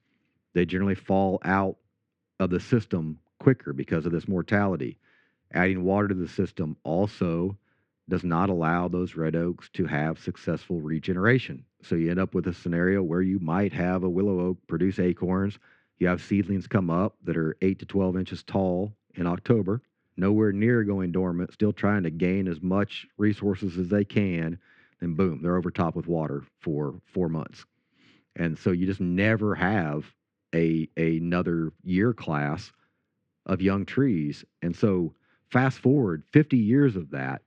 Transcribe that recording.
They generally fall out of the system quicker because of this mortality. Adding water to the system also does not allow those red oaks to have successful regeneration. So you end up with a scenario where you might have a willow oak produce acorns. You have seedlings come up that are eight to 12 inches tall in October. Nowhere near going dormant, still trying to gain as much resources as they can, then boom, they're over top with water for four months. And so you just never have a, a another year class of young trees. And so fast forward 50 years of that,